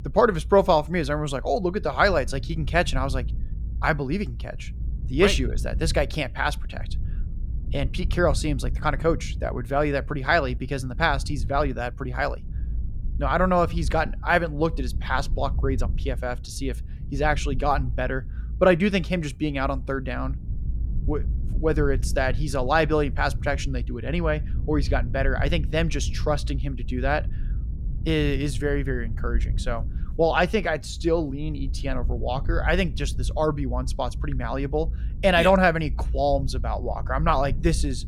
the part of his profile for me is everyone was like oh look at the highlights like he can catch and i was like i believe he can catch the right. issue is that this guy can't pass protect and Pete Carroll seems like the kind of coach that would value that pretty highly because in the past he's valued that pretty highly. Now I don't know if he's gotten. I haven't looked at his past block grades on PFF to see if he's actually gotten better. But I do think him just being out on third down, whether it's that he's a liability in pass protection they do it anyway, or he's gotten better. I think them just trusting him to do that is very very encouraging. So well i think i'd still lean etn over walker i think just this rb1 spot's pretty malleable and yeah. i don't have any qualms about walker i'm not like this is